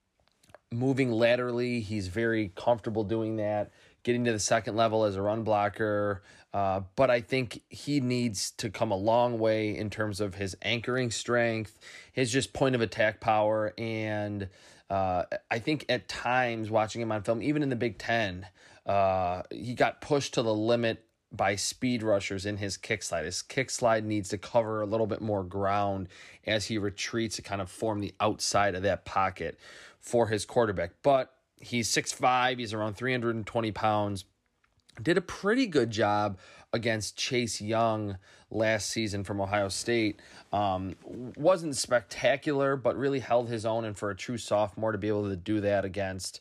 moving laterally, he's very comfortable doing that. Getting to the second level as a run blocker. Uh, but I think he needs to come a long way in terms of his anchoring strength, his just point of attack power. And uh, I think at times watching him on film, even in the Big Ten, uh, he got pushed to the limit. By speed rushers in his kick slide. His kick slide needs to cover a little bit more ground as he retreats to kind of form the outside of that pocket for his quarterback. But he's 6'5, he's around 320 pounds. Did a pretty good job against Chase Young last season from Ohio State. Um, wasn't spectacular, but really held his own. And for a true sophomore to be able to do that against